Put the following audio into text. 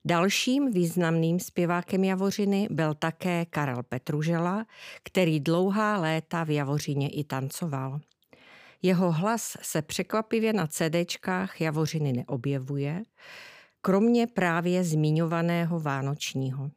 Dalším významným zpěvákem Javořiny byl také Karel Petružela, který dlouhá léta v Javořině i tancoval. Jeho hlas se překvapivě na CDčkách Javořiny neobjevuje, kromě právě zmiňovaného Vánočního.